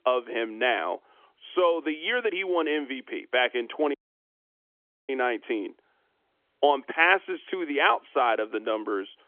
of him now. So, the year that he won MVP back in 2019, on passes to the outside of the numbers,